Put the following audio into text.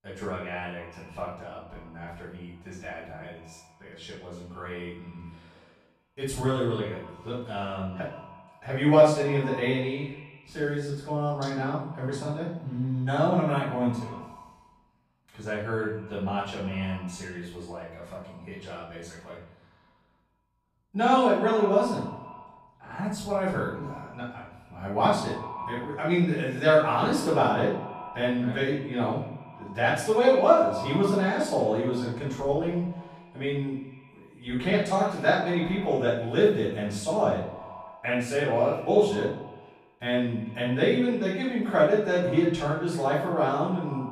a drug addict and fucked up and after he his dad died it's like shit wasn't great and it's really really good it, um ha, have you watched any of the A&E series that's going on right now every sunday no and i'm not going to cuz i heard the macho man series was like a fucking hit job basically no it really wasn't that's what i've heard no, no, I, I watched it it, I mean, they're honest about it, and right. you know, that's the way it was. He was an asshole. He was a controlling. I mean, you can't talk to that many people that lived it and saw it and say, "Well, that's bullshit." And and they even they give him credit that he had turned his life around, and